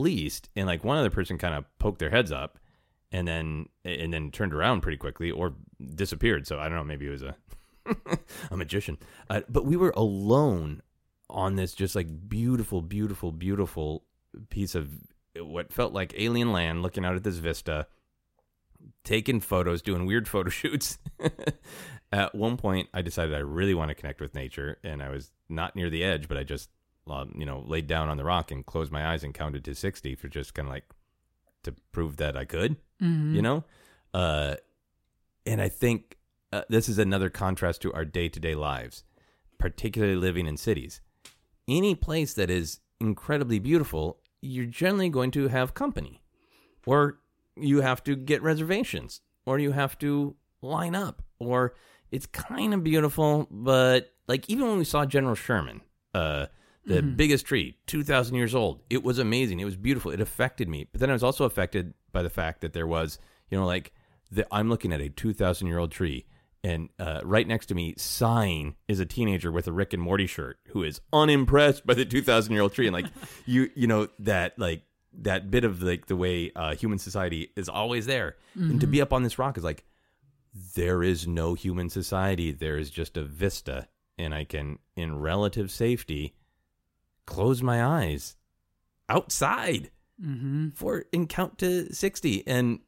least, and like one other person kind of poked their heads up, and then and then turned around pretty quickly or disappeared. So I don't know, maybe it was a. A magician. Uh, but we were alone on this just like beautiful, beautiful, beautiful piece of what felt like alien land, looking out at this vista, taking photos, doing weird photo shoots. at one point, I decided I really want to connect with nature. And I was not near the edge, but I just, you know, laid down on the rock and closed my eyes and counted to 60 for just kind of like to prove that I could, mm-hmm. you know? Uh, and I think. Uh, this is another contrast to our day to day lives, particularly living in cities. Any place that is incredibly beautiful, you're generally going to have company, or you have to get reservations, or you have to line up, or it's kind of beautiful. But like, even when we saw General Sherman, uh, the mm-hmm. biggest tree, 2000 years old, it was amazing. It was beautiful. It affected me. But then I was also affected by the fact that there was, you know, like, the, I'm looking at a 2000 year old tree. And uh, right next to me, Sign is a teenager with a Rick and Morty shirt who is unimpressed by the two thousand year old tree. And like you, you know that like that bit of like the way uh, human society is always there, mm-hmm. and to be up on this rock is like there is no human society. There is just a vista, and I can, in relative safety, close my eyes outside mm-hmm. for and count to sixty. And